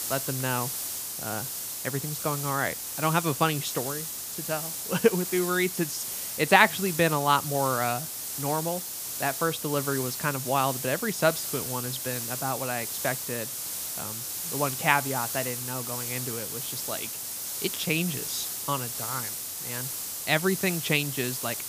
let them know uh, everything's going all right? I don't have a funny story to tell with Uber Eats, it's it's actually been a lot more uh normal. That first delivery was kind of wild, but every subsequent one has been about what I expected. Um the one caveat that I didn't know going into it was just like it changes on a dime, man. Everything changes like